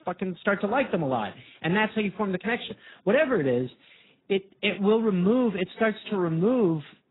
fucking start to like them a lot and that's how you form the connection whatever it is it it will remove it starts to remove